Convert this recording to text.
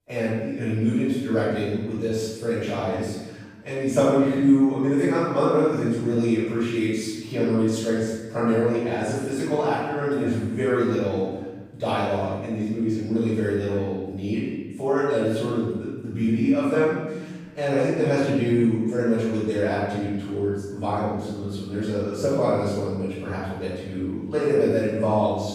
And you know, he moved into directing with this franchise. And he's someone who I mean I think among other things really appreciates Keanu Reeves' strengths primarily as a physical actor. I mean, yeah. there's very little dialogue in these movies, and really very little need for it. That is sort of the, the beauty of them. And I think that has to do very much with their attitude towards violence in this one. There's a, a subplot in this one, which perhaps we'll get to later, but that involves